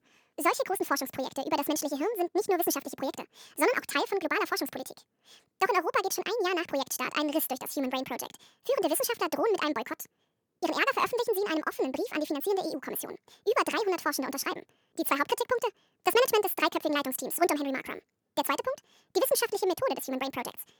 Solche großen Forschungsprojekte über das menschliche Hirn sind nicht nur wissenschaftliche Projekte, sondern auch Teil von globaler Forschungspolitik. Doch in Europa geht schon ein Jahr nach Projektstart ein Riss durch das Human Brain Project. Führende Wissenschaftler drohen mit einem Boykott. Ihren Ärger veröffentlichen sie in einem offenen Brief an die finanzierende EU-Kommission. Über 300 Forschende unterschreiben. Die zwei Hauptkritikpunkte? Das Management des dreiköpfigen Leitungsteams rund um Henry Markram. Der zweite Punkt? Die wissenschaftliche Methode des Human Brain Projects.